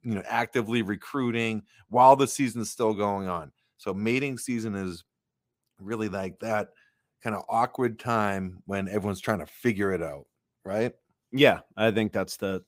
you know, actively recruiting while the season is still going on. So mating season is really like that kind of awkward time when everyone's trying to figure it out, right? Yeah, I think that's the